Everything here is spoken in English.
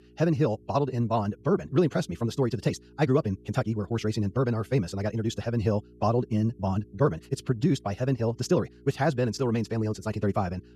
Heaven Hill Bottled in Bond Bourbon it really impressed me from the story to the taste. I grew up in Kentucky where horse racing and bourbon are famous and I got introduced to Heaven Hill Bottled in Bond Bourbon. It's produced by Heaven Hill Distillery which has been and still remains family-owned since 1935 and